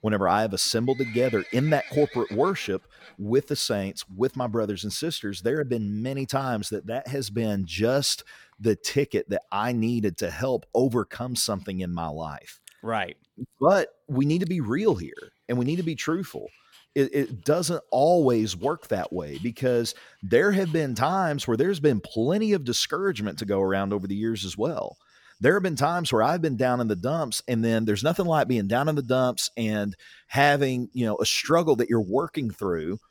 whenever I have assembled together in that corporate worship with the saints with my brothers and sisters there have been many times that that has been just the ticket that i needed to help overcome something in my life right but we need to be real here and we need to be truthful it, it doesn't always work that way because there have been times where there's been plenty of discouragement to go around over the years as well there have been times where i've been down in the dumps and then there's nothing like being down in the dumps and having you know a struggle that you're working through